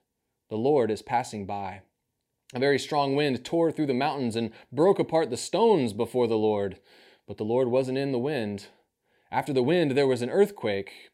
The Lord is passing by. A very strong wind tore through the mountains and broke apart the stones before the Lord. But the Lord wasn't in the wind after the wind there was an earthquake